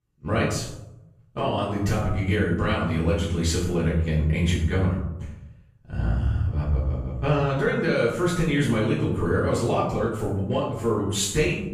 right? Oh, on the topic of Gary Brown, the allegedly syphilitic and ancient governor. Uh, bah, bah, bah, bah. Uh, during the first 10 years of my legal career, I was a law clerk for, for state